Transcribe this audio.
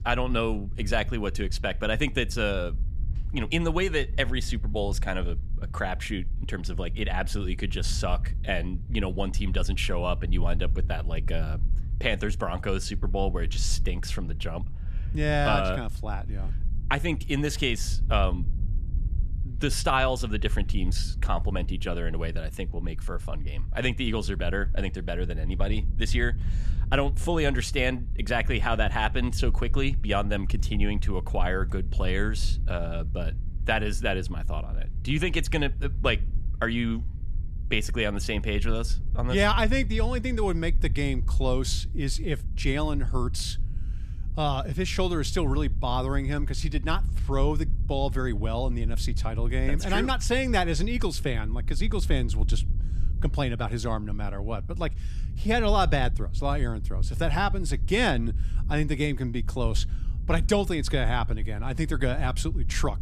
i don't know exactly what to expect but i think that's a, you know in the way that every super bowl is kind of a a crapshoot in terms of like it absolutely could just suck and you know one team doesn't show up and you end up with that like uh panthers broncos super bowl where it just stinks from the jump yeah it's uh, kind of flat yeah i think in this case um the styles of the different teams complement each other in a way that I think will make for a fun game. I think the Eagles are better. I think they're better than anybody this year. I don't fully understand exactly how that happened so quickly beyond them continuing to acquire good players. Uh, but that is that is my thought on it. Do you think it's gonna like? Are you basically on the same page with us on this? Yeah, I think the only thing that would make the game close is if Jalen hurts. Uh, if his shoulder is still really bothering him cuz he did not throw the ball very well in the NFC title game That's and true. I'm not saying that as an Eagles fan like cuz Eagles fans will just complain about his arm no matter what but like he had a lot of bad throws a lot of errant throws. If that happens again, I think the game can be close. But I don't think it's going to happen again. I think they're going to absolutely